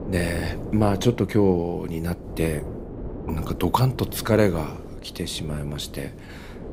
でまあちょっと今日になってなんかドカンと疲れが来てしまいまして